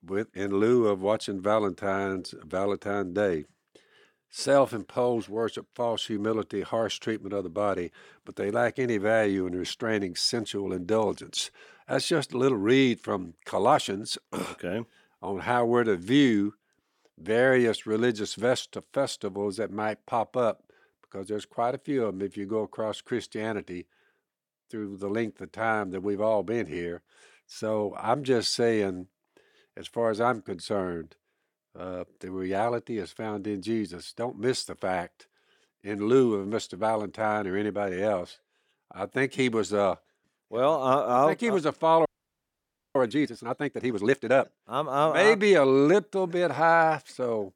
with in lieu of watching Valentine's Valentine Day, self-imposed worship, false humility, harsh treatment of the body. But they lack any value in restraining sensual indulgence. That's just a little read from Colossians okay. on how we're to view various religious festivals that might pop up because there's quite a few of them if you go across christianity through the length of time that we've all been here so i'm just saying as far as i'm concerned uh, the reality is found in jesus don't miss the fact in lieu of mr valentine or anybody else i think he was a well uh, i think he was a follower of jesus and i think that he was lifted up I'm, I'm, Maybe I'm, a little bit high, so